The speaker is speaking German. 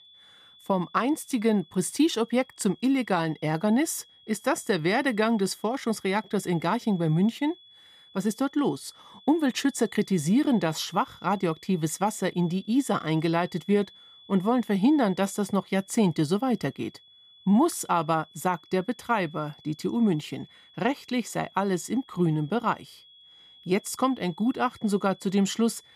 Vom einstigen Prestigeobjekt zum illegalen Ärgernis ist das der Werdegang des Forschungsreaktors in Garching bei München? Was ist dort los? Umweltschützer kritisieren, dass schwach radioaktives Wasser in die ISA eingeleitet wird und wollen verhindern, dass das noch Jahrzehnte so weitergeht. Muss aber, sagt der Betreiber, die TU München, rechtlich sei alles im grünen Bereich. Jetzt kommt ein Gutachten sogar zu dem Schluss,